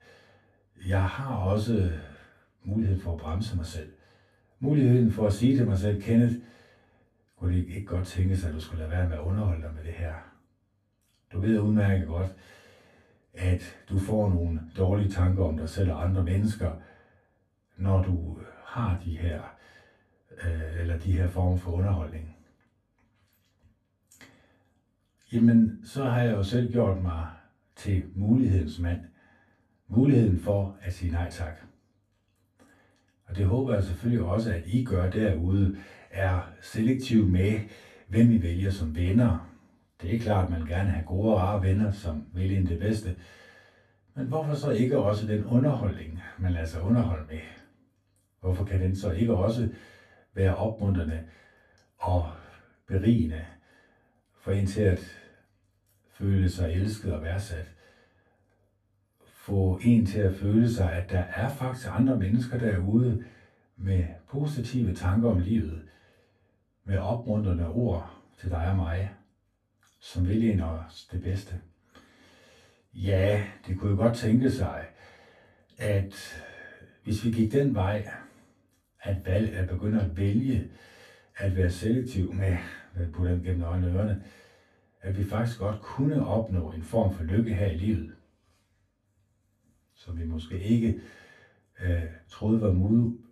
jeg har også muligheden for at bremse mig selv. Muligheden for at sige til mig selv, Kenneth, kunne det ikke godt tænke sig, at du skulle lade være med at underholde dig med det her? Du ved udmærket godt, at du får nogle dårlige tanker om dig selv og andre mennesker, når du har de her, øh, eller de her former for underholdning. Jamen, så har jeg jo selv gjort mig til mulighedens mand. Muligheden for at sige nej tak. Og det håber jeg selvfølgelig også, at I gør derude, er selektiv med, hvem I vælger som venner, det er klart, at man gerne have gode og rare venner, som vil ind det bedste. Men hvorfor så ikke også den underholdning, man lader sig underholde med? Hvorfor kan den så ikke også være opmunterende og berigende for en til at føle sig elsket og værdsat? Få en til at føle sig, at der er faktisk andre mennesker derude med positive tanker om livet, med opmunterne ord til dig og mig, som vil en og det bedste. Ja, det kunne jo godt tænke sig, at hvis vi gik den vej, at, valg, at begynde at vælge at være selektiv med, på den gennem øjnene og ørerne, at vi faktisk godt kunne opnå en form for lykke her i livet, som vi måske ikke øh, troede, var muligt,